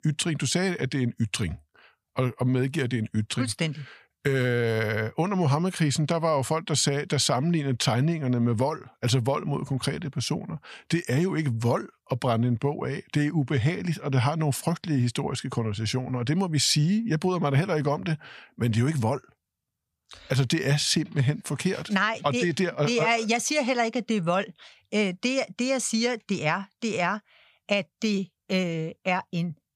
ytring. Du sagde, at det er en ytring. Og medgiver det en ytring? Øh, under Mohammed-krisen, der var jo folk, der sagde, der sammenlignede tegningerne med vold. Altså vold mod konkrete personer. Det er jo ikke vold at brænde en bog af. Det er ubehageligt, og det har nogle frygtelige historiske konversationer. Og det må vi sige. Jeg bryder mig da heller ikke om det. Men det er jo ikke vold. Altså, det er simpelthen forkert. Nej, og det, det er der, det er, og... jeg siger heller ikke, at det er vold. Det, det jeg siger, det er, det er, at det øh, er en...